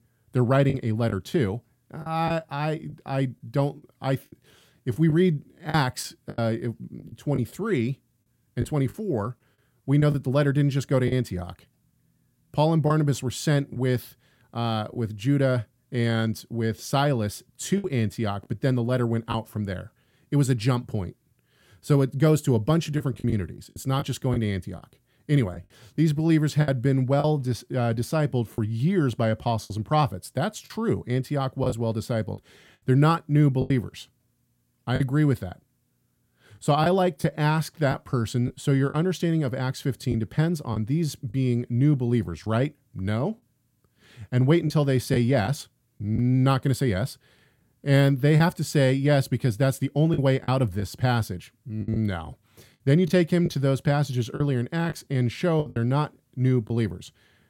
they're writing a letter to i uh, i i don't i if we read acts uh, 23 and 24 we know that the letter didn't just go to antioch paul and barnabas were sent with uh, with judah and with Silas to Antioch, but then the letter went out from there. It was a jump point. So it goes to a bunch of different communities. It's not just going to Antioch. Anyway, these believers had been well uh, discipled for years by apostles and prophets. That's true. Antioch was well discipled. They're not new believers. I agree with that. So I like to ask that person so your understanding of Acts 15 depends on these being new believers, right? No? And wait until they say yes. Not going to say yes. And they have to say yes because that's the only way out of this passage. No. Then you take him to those passages earlier in Acts and show they're not new believers.